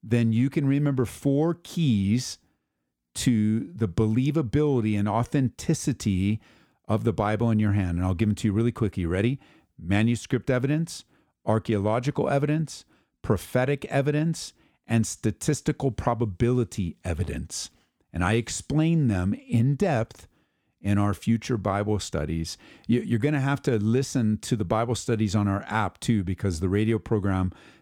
then you can remember four keys to the believability and authenticity of the Bible in your hand. And I'll give them to you really quickly. Ready? Manuscript evidence, archaeological evidence, prophetic evidence, and statistical probability evidence. And I explain them in depth. In our future Bible studies, you're gonna to have to listen to the Bible studies on our app too, because the radio program,